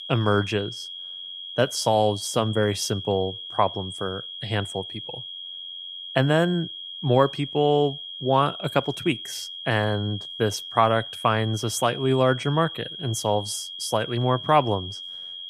emerges that solves some very simple problem for a handful of people. And then more people want a couple tweaks. And this product finds a slightly larger market and solves slightly more problems.